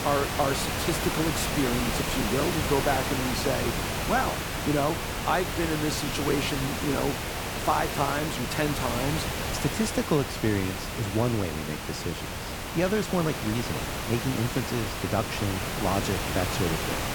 our, our statistical experience, if you will. We go back and we say, well, you know, I've been in this situation, you know, five times or 10 times. Statistical experience is one way we make decisions. The other is more like reasoning, making inferences, deduction, logic, that sort of thing.